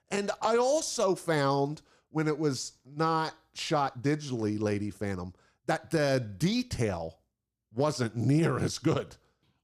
And I also found... When it was not shot digitally, Lady Phantom, that the detail wasn't near as good